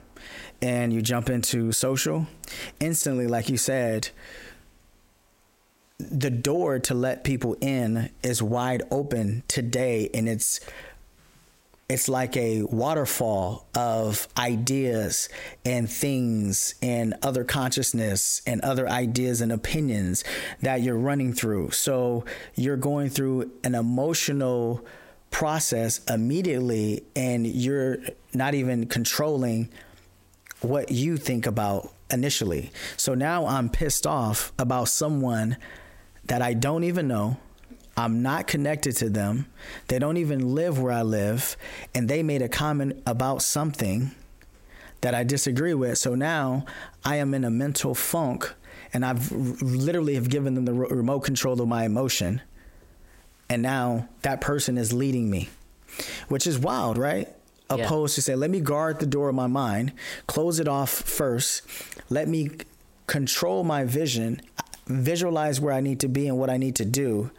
and you jump into social, instantly, like you said, the door to let people in is wide open today and it's it's like a waterfall of ideas and things and other consciousness and other ideas and opinions that you're running through. So you're going through an emotional process immediately, and you're not even controlling what you think about initially. So now I'm pissed off about someone that I don't even know. I'm not connected to them, they don't even live where I live and they made a comment about something that i disagree with so now i am in a mental funk and i've literally have given them the remote control of my emotion and now that person is leading me which is wild right yeah. opposed to say let me guard the door of my mind close it off first let me control my vision visualize where i need to be and what i need to do